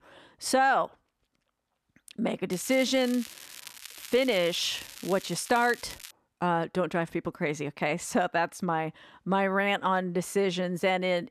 So make a decision, finish what you start. Uh, don't drive people crazy, okay. So that's my my rant on decisions. and in